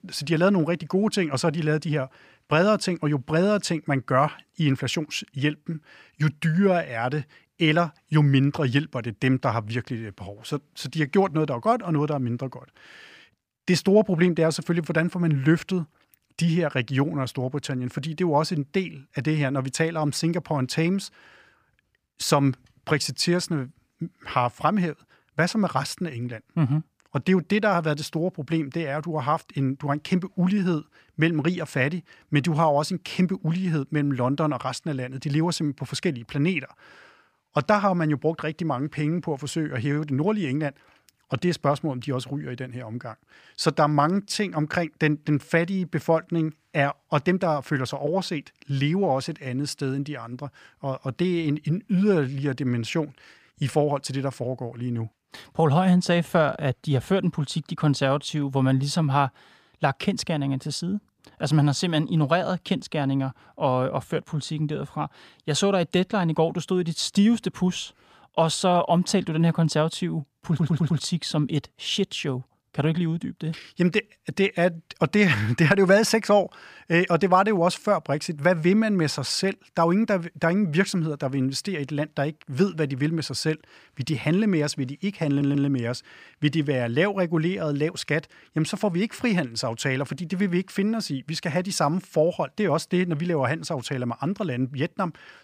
så de har lavet nogle rigtig gode ting, og så har de lavet de her bredere ting, og jo bredere ting man gør i inflationshjælpen, jo dyrere er det, eller jo mindre hjælper det dem, der har virkelig det behov. Så så de har gjort noget der er godt og noget der er mindre godt. Det store problem det er selvfølgelig hvordan får man løftet de her regioner i Storbritannien. Fordi det er jo også en del af det her, når vi taler om Singapore and Thames, som brexiteersene har fremhævet. Hvad så med resten af England? Mm-hmm. Og det er jo det, der har været det store problem. Det er, at du har haft en, du har en kæmpe ulighed mellem rig og fattig, men du har også en kæmpe ulighed mellem London og resten af landet. De lever simpelthen på forskellige planeter. Og der har man jo brugt rigtig mange penge på at forsøge at hæve det nordlige England. Og det er spørgsmålet om de også ryger i den her omgang. Så der er mange ting omkring den, den fattige befolkning, er, og dem, der føler sig overset, lever også et andet sted end de andre. Og, og det er en, en yderligere dimension i forhold til det, der foregår lige nu. Poul han sagde før, at de har ført en politik, de konservative, hvor man ligesom har lagt kendskærningen til side. Altså man har simpelthen ignoreret kendskærninger og, og ført politikken derfra. Jeg så dig i deadline i går, du stod i dit stiveste pus, og så omtalte du den her konservative politik som et shit show. Kan du ikke lige uddybe det? Jamen, det, det, er, og det, det, har det jo været i seks år, og det var det jo også før Brexit. Hvad vil man med sig selv? Der er jo ingen, der, der er ingen virksomheder, der vil investere i et land, der ikke ved, hvad de vil med sig selv. Vil de handle med os? Vil de ikke handle med os? Vil de være lav reguleret, lav skat? Jamen, så får vi ikke frihandelsaftaler, fordi det vil vi ikke finde os i. Vi skal have de samme forhold. Det er også det, når vi laver handelsaftaler med andre lande, Vietnam,